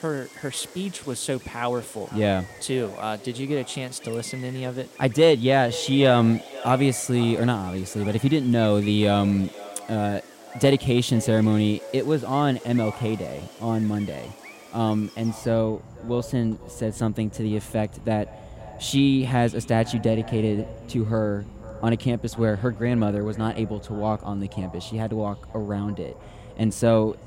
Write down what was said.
her speech was so powerful. Yeah. Too. Uh, did you get a chance to listen to any of it? I did. Yeah. She um, obviously, or not obviously, but if you didn't know the. Um, uh, dedication ceremony, it was on MLK Day on Monday. Um, and so Wilson said something to the effect that she has a statue dedicated to her on a campus where her grandmother was not able to walk on the campus. She had to walk around it. And so